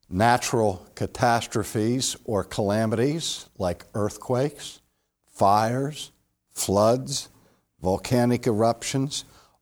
natural catastrophes or calamities like earthquakes, fires, floods, volcanic eruptions,